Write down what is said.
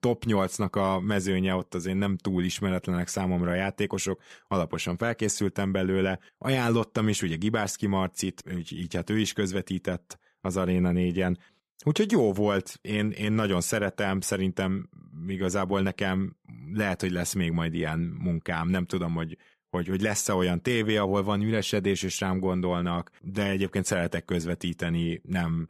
top 8-nak a mezőnye ott azért nem túl ismeretlenek számomra a játékosok, alaposan felkészültem belőle. Ajánlottam is, ugye Gibárszki Marcit, így hát ő is közvetített az Arena 4-en. Úgyhogy jó volt, én, én nagyon szeretem, szerintem igazából nekem lehet, hogy lesz még majd ilyen munkám, nem tudom, hogy, hogy, hogy lesz-e olyan tévé, ahol van üresedés, és rám gondolnak, de egyébként szeretek közvetíteni, nem